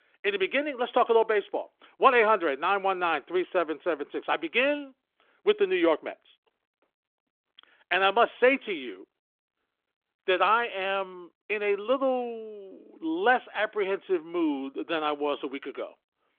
In the beginning, let's talk a little baseball. 1 800 919 3776. I begin. With the New York Mets. And I must say to you that I am in a little less apprehensive mood than I was a week ago.